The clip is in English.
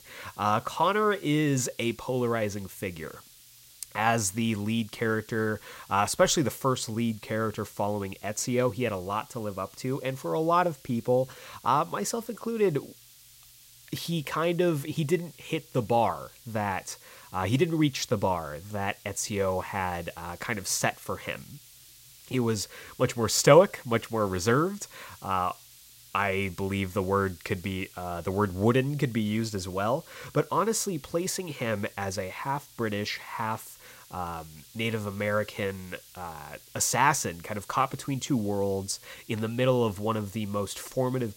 Uh, Connor is a polarizing figure. As the lead character, uh, especially the first lead character following Ezio, he had a lot to live up to. And for a lot of people, uh, myself included, he kind of, he didn't hit the bar that, uh, he didn't reach the bar that Ezio had uh, kind of set for him. He was much more stoic, much more reserved. Uh, I believe the word could be, uh, the word wooden could be used as well. But honestly, placing him as a half British, half. Um, Native American uh, assassin, kind of caught between two worlds in the middle of one of the most formative